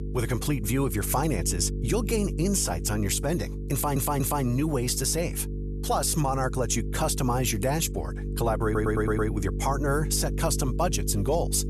with a complete view of your finances you'll gain insights on your spending and find new ways to save plus monarch lets you customize your dashboard collaborate with your partner set custom budgets and goals